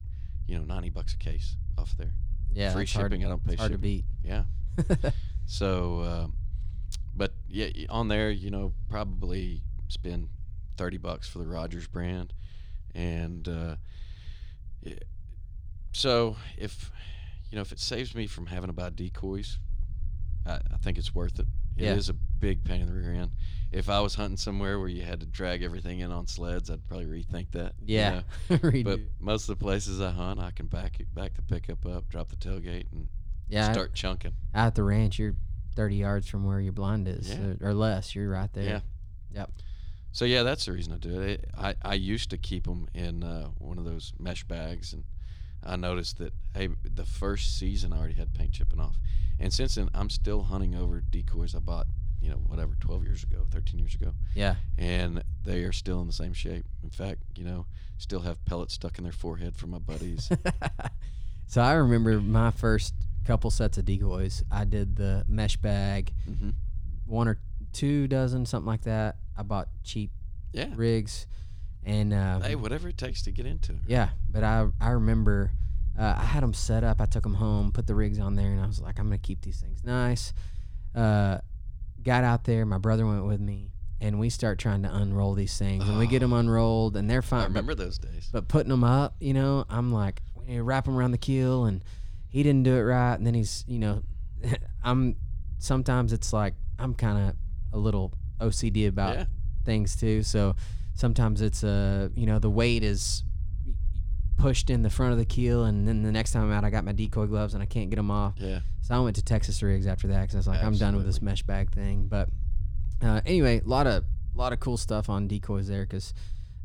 you know, ninety bucks a case off there. Yeah. Free shipping. Hard, I don't pay. It's shipping. Hard to beat. Yeah. so, um, but yeah, on there, you know, probably spend thirty bucks for the Rogers brand, and uh, so if. You know if it saves me from having to buy decoys i, I think it's worth it it yeah. is a big pain in the rear end if i was hunting somewhere where you had to drag everything in on sleds i'd probably rethink that yeah you know? but do. most of the places i hunt i can back back the pickup up drop the tailgate and yeah start out, chunking at the ranch you're 30 yards from where your blind is yeah. or less you're right there yeah yep so yeah that's the reason i do it i i used to keep them in uh one of those mesh bags and I noticed that, hey, the first season I already had paint chipping off. And since then, I'm still hunting over decoys I bought, you know, whatever, 12 years ago, 13 years ago. Yeah. And they are still in the same shape. In fact, you know, still have pellets stuck in their forehead for my buddies. so I remember my first couple sets of decoys. I did the mesh bag, mm-hmm. one or two dozen, something like that. I bought cheap yeah. rigs and um, hey whatever it takes to get into it. yeah but i i remember uh, i had them set up i took them home put the rigs on there and i was like i'm going to keep these things nice uh got out there my brother went with me and we start trying to unroll these things oh. and we get them unrolled and they're fine I remember but, those days but putting them up you know i'm like we hey, wrap them around the keel and he didn't do it right and then he's you know i'm sometimes it's like i'm kind of a little ocd about yeah. things too so Sometimes it's a, uh, you know, the weight is pushed in the front of the keel. And then the next time I'm out, I got my decoy gloves and I can't get them off. Yeah. So I went to Texas rigs after that because I was like, Absolutely. I'm done with this mesh bag thing. But uh, anyway, a lot of lot of cool stuff on decoys there because